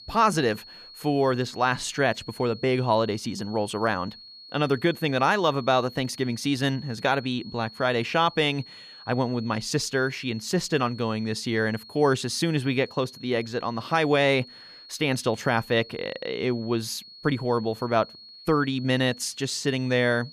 positive for this last stretch before the big holiday season rolls around. Another good thing that I love about the Thanksgiving season has got to be Black Friday shopping. I went with my sister. She insisted on going this year, and of course, as soon as we get close to the exit on the highway, standstill traffic. It was pretty horrible for about 30 minutes, just sitting there